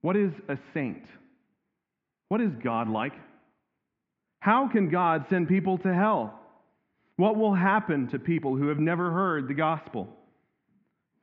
What is a saint? What is God like? How can God send people to hell? What will happen to people who have never heard the gospel?